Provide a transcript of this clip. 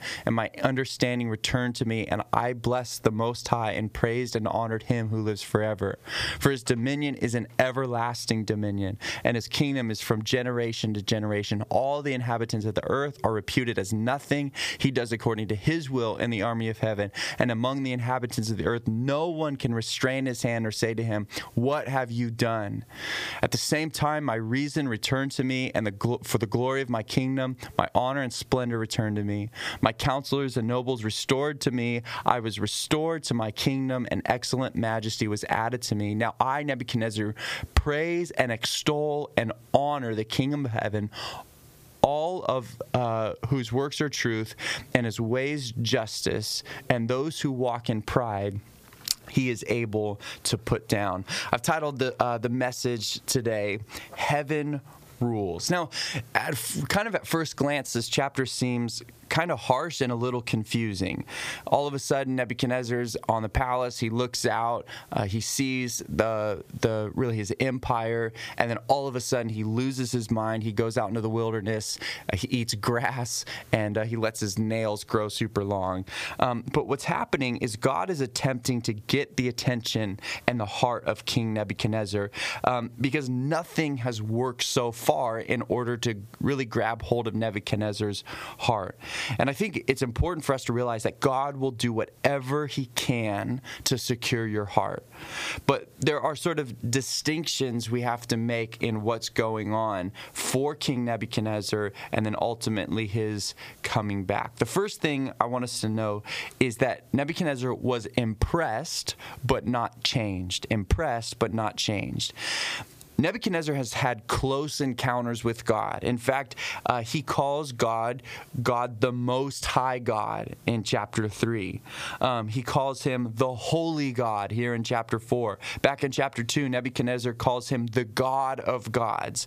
and my understanding returned to me, and I blessed the Most High and praised and honored him who lives forever. For his dominion is an everlasting dominion, and his kingdom is from generation to generation. All the inhabitants of the earth are reputed. Does nothing he does according to his will in the army of heaven and among the inhabitants of the earth. No one can restrain his hand or say to him, "What have you done?" At the same time, my reason returned to me, and the for the glory of my kingdom, my honor and splendor returned to me. My counselors and nobles restored to me. I was restored to my kingdom, and excellent majesty was added to me. Now I Nebuchadnezzar praise and extol and honor the kingdom of heaven. All of uh, whose works are truth and his ways justice, and those who walk in pride, he is able to put down. I've titled the, uh, the message today, Heaven Rules. Now, at f- kind of at first glance, this chapter seems kind of harsh and a little confusing. All of a sudden, Nebuchadnezzar's on the palace. He looks out. Uh, he sees the the really his empire, and then all of a sudden, he loses his mind. He goes out into the wilderness. Uh, he eats grass, and uh, he lets his nails grow super long. Um, but what's happening is God is attempting to get the attention and the heart of King Nebuchadnezzar, um, because nothing has worked so far in order to really grab hold of Nebuchadnezzar's. Heart. And I think it's important for us to realize that God will do whatever He can to secure your heart. But there are sort of distinctions we have to make in what's going on for King Nebuchadnezzar and then ultimately his coming back. The first thing I want us to know is that Nebuchadnezzar was impressed but not changed. Impressed but not changed. Nebuchadnezzar has had close encounters with God. In fact, uh, he calls God. God, the most high God, in chapter three. Um, he calls him the holy God here in chapter four. Back in chapter two, Nebuchadnezzar calls him the God of gods.